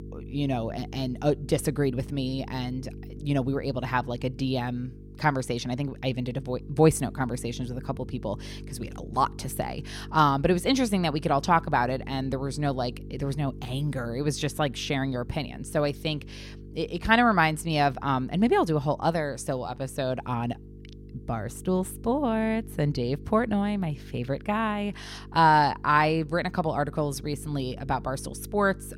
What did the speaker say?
you know and, and uh, disagreed with me and you know we were able to have like a dm conversation I think I even did a vo- voice note conversations with a couple people because we had a lot to say um but it was interesting that we could all talk about it and there was no like there was no anger it was just like sharing your opinions so I think it, it kind of reminds me of um and maybe I'll do a whole other solo episode on Barstool Sports and Dave Portnoy, my favorite guy. Uh I've written a couple articles recently about Barstool Sports.